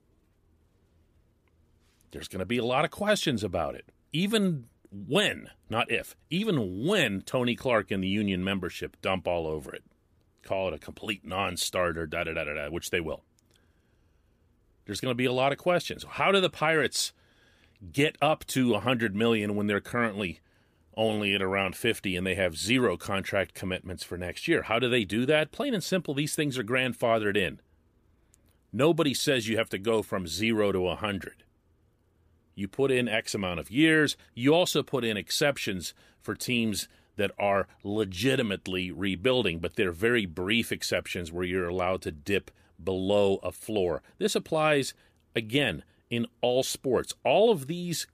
there's going to be a lot of questions about it. Even when, not if, even when Tony Clark and the union membership dump all over it, call it a complete non starter, da da da da da, which they will. There's going to be a lot of questions. How do the pirates get up to 100 million when they're currently? only at around 50 and they have zero contract commitments for next year. how do they do that? plain and simple, these things are grandfathered in. nobody says you have to go from 0 to 100. you put in x amount of years. you also put in exceptions for teams that are legitimately rebuilding, but they're very brief exceptions where you're allowed to dip below a floor. this applies, again, in all sports. all of these